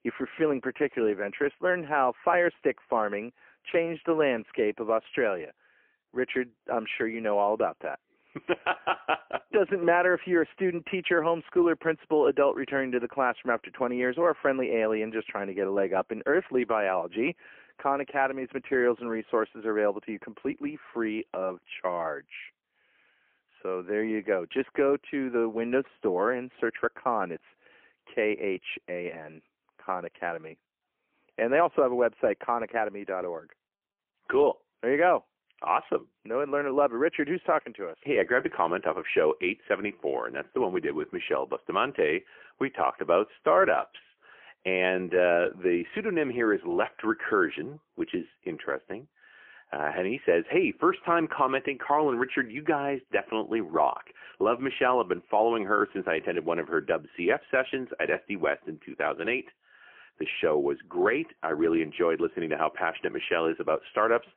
you're feeling particularly adventurous, learn how firestick farming changed the landscape of Australia. Richard, I'm sure you know all about that. Doesn't matter if you're a student, teacher, homeschooler, principal, adult returning to the classroom after 20 years, or a friendly alien just trying to get a leg up in earthly biology, Khan Academy's materials and resources are available to you completely free of charge. So there you go. Just go to the Windows Store and search for Khan. It's K H A N, Khan Academy. And they also have a website, Khanacademy.org. Cool. There you go. Awesome. Know and learn and love. Richard, who's talking to us? Hey, I grabbed a comment off of show 874, and that's the one we did with Michelle Bustamante. We talked about startups. And, uh, the pseudonym here is left recursion, which is interesting. Uh, and he says, Hey, first time commenting. Carl and Richard, you guys definitely rock. Love Michelle. I've been following her since I attended one of her dub CF sessions at SD West in 2008. The show was great. I really enjoyed listening to how passionate Michelle is about startups.